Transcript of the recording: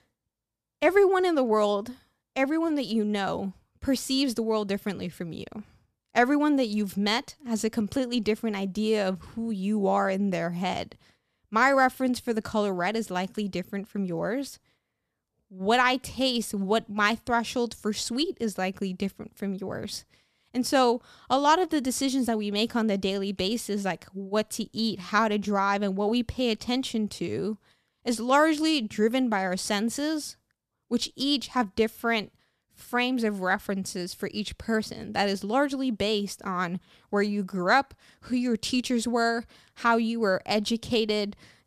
Everyone in the world, everyone that you know, perceives the world differently from you. Everyone that you've met has a completely different idea of who you are in their head. My reference for the color red is likely different from yours. What I taste, what my threshold for sweet is likely different from yours and so a lot of the decisions that we make on the daily basis like what to eat how to drive and what we pay attention to is largely driven by our senses which each have different frames of references for each person that is largely based on where you grew up who your teachers were how you were educated